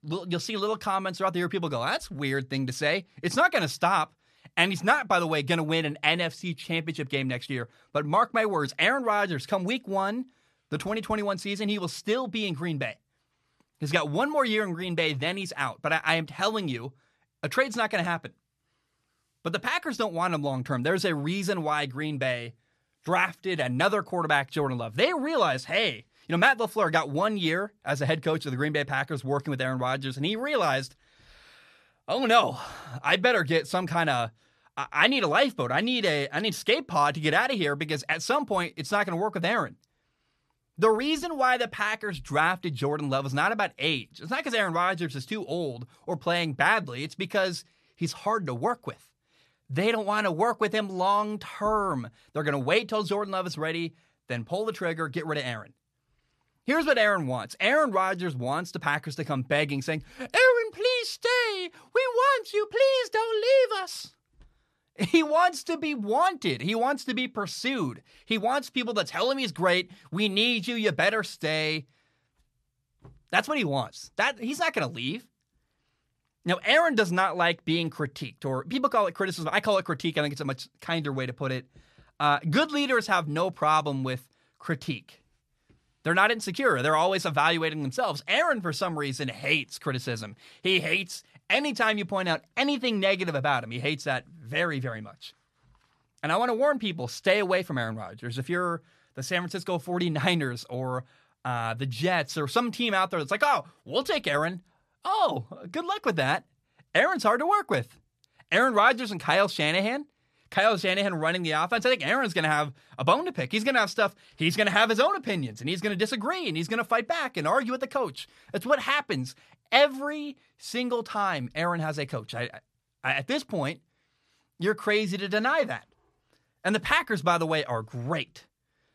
You'll see little comments throughout the year. People go, that's a weird thing to say. It's not going to stop. And he's not, by the way, going to win an NFC championship game next year. But mark my words, Aaron Rodgers, come week one, the 2021 season, he will still be in Green Bay. He's got one more year in Green Bay, then he's out. But I, I am telling you, a trade's not going to happen. But the Packers don't want him long term. There's a reason why Green Bay drafted another quarterback, Jordan Love. They realized, hey, you know, Matt LaFleur got one year as a head coach of the Green Bay Packers working with Aaron Rodgers, and he realized, oh, no, I better get some kind of, I-, I need a lifeboat. I need a, I need a skate pod to get out of here because at some point it's not going to work with Aaron. The reason why the Packers drafted Jordan Love is not about age. It's not because Aaron Rodgers is too old or playing badly. It's because he's hard to work with. They don't want to work with him long term. They're going to wait till Jordan Love is ready, then pull the trigger, get rid of Aaron. Here's what Aaron wants Aaron Rodgers wants the Packers to come begging, saying, Aaron, please stay. We want you. Please don't leave us. He wants to be wanted. He wants to be pursued. He wants people to tell him he's great. We need you. You better stay. That's what he wants. That, he's not going to leave. Now, Aaron does not like being critiqued, or people call it criticism. I call it critique. I think it's a much kinder way to put it. Uh, good leaders have no problem with critique. They're not insecure, they're always evaluating themselves. Aaron, for some reason, hates criticism. He hates anytime you point out anything negative about him. He hates that very, very much. And I want to warn people stay away from Aaron Rodgers. If you're the San Francisco 49ers or uh, the Jets or some team out there that's like, oh, we'll take Aaron. Oh, good luck with that. Aaron's hard to work with. Aaron Rodgers and Kyle Shanahan, Kyle Shanahan running the offense. I think Aaron's gonna have a bone to pick. He's gonna have stuff, he's gonna have his own opinions and he's gonna disagree and he's gonna fight back and argue with the coach. That's what happens every single time Aaron has a coach. I, I, at this point, you're crazy to deny that. And the Packers, by the way, are great.